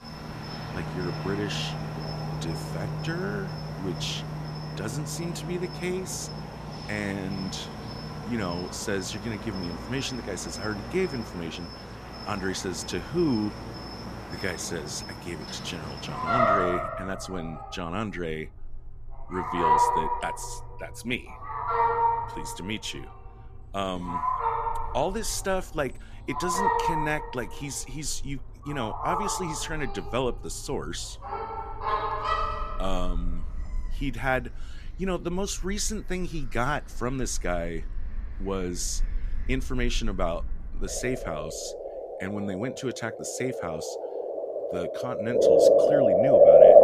like you're a British defector, which doesn't seem to be the case. And you know, says you're going to give me information. The guy says, "I already gave information." Andre says to who? The guy says, "I gave it to General John Andre," and that's when John Andre reveals that that's that's me. Pleased to meet you. Um, all this stuff, like it doesn't connect. Like he's he's you you know, obviously he's trying to develop the source. Um, he'd had, you know, the most recent thing he got from this guy. Was information about the safe house, and when they went to attack the safe house, the Continentals clearly knew about it,